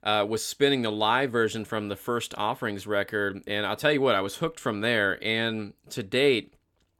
uh, was spinning the live version from the First Offerings record, and I'll tell you what—I was hooked from there. And to date,